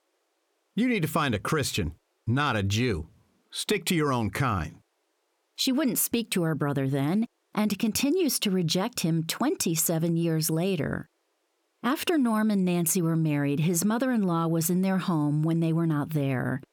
You need to find a Christian, not a Jew. Stick to your own kind. She wouldn't speak to her brother then and continues to reject him 27 years later. After Norm and Nancy were married, his mother-in-law was in their home when they were not there.